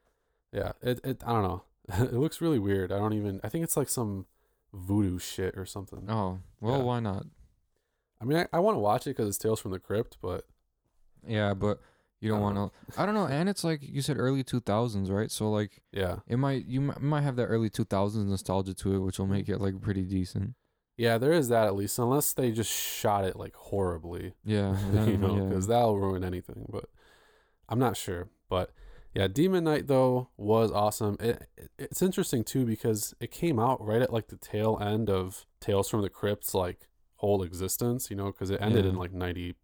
yeah it, it I don't know it looks really weird i don't even i think it's like some voodoo shit or something oh well yeah. why not i mean i, I want to watch it because it's tales from the crypt but yeah but you don't, don't want to i don't know and it's like you said early 2000s right so like yeah it might you m- might have that early 2000s nostalgia to it which will make it like pretty decent yeah there is that at least unless they just shot it like horribly yeah you I don't know because yeah. that'll ruin anything but i'm not sure but yeah, Demon Knight, though, was awesome. It, it It's interesting, too, because it came out right at, like, the tail end of Tales from the Crypt's, like, whole existence, you know, because it ended yeah. in, like,